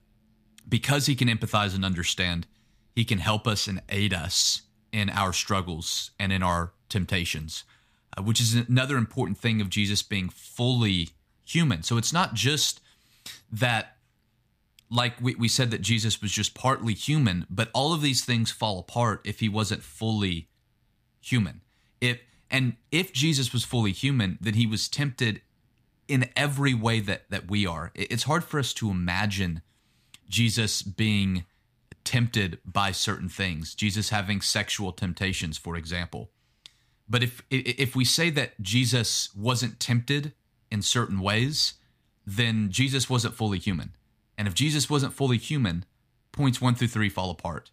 because he can empathize and understand, he can help us and aid us in our struggles and in our temptations, which is another important thing of Jesus being fully human. So, it's not just that, like we, we said, that Jesus was just partly human, but all of these things fall apart if he wasn't fully human. If, and if Jesus was fully human, then he was tempted in every way that, that we are. It's hard for us to imagine Jesus being tempted by certain things, Jesus having sexual temptations, for example. But if, if we say that Jesus wasn't tempted in certain ways, then Jesus wasn't fully human. And if Jesus wasn't fully human, points one through three fall apart,